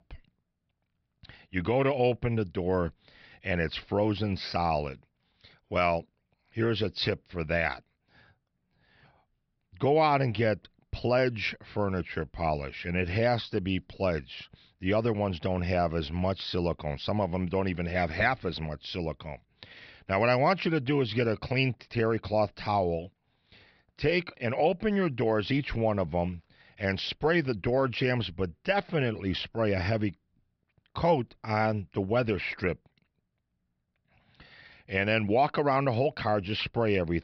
You go to open the door and it's frozen solid. Well, here's a tip for that go out and get pledge furniture polish, and it has to be pledge. The other ones don't have as much silicone. Some of them don't even have half as much silicone. Now, what I want you to do is get a clean terry cloth towel, take and open your doors, each one of them, and spray the door jams, but definitely spray a heavy. Coat on the weather strip and then walk around the whole car, just spray